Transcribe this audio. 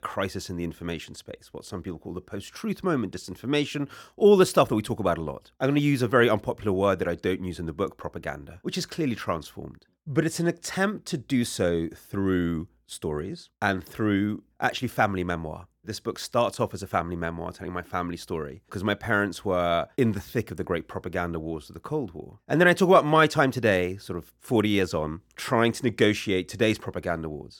crisis in the information space, what some people call the post truth moment, disinformation, all the stuff that we talk about a lot. I'm going to use a very unpopular word that I don't use in the book propaganda, which is clearly transformed. But it's an attempt to do so through. Stories and through actually family memoir. This book starts off as a family memoir telling my family story because my parents were in the thick of the great propaganda wars of the Cold War. And then I talk about my time today, sort of 40 years on, trying to negotiate today's propaganda wars